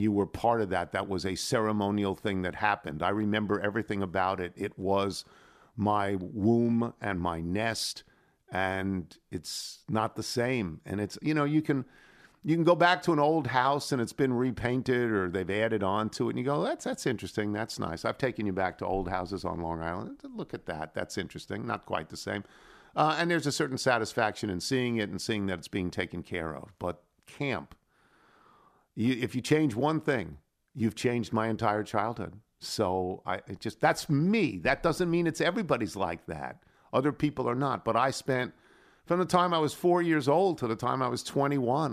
you were part of that. That was a ceremonial thing that happened. I remember everything about it. It was my womb and my nest and it's not the same and it's you know you can you can go back to an old house and it's been repainted or they've added on to it and you go that's that's interesting that's nice i've taken you back to old houses on long island look at that that's interesting not quite the same uh, and there's a certain satisfaction in seeing it and seeing that it's being taken care of but camp you, if you change one thing you've changed my entire childhood so i it just that's me that doesn't mean it's everybody's like that other people are not but i spent from the time i was four years old to the time i was